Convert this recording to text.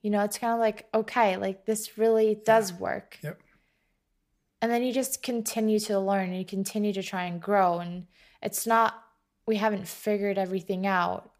You know, it's kind of like, okay, like this really does yeah. work. Yep. And then you just continue to learn and you continue to try and grow. And it's not, we haven't figured everything out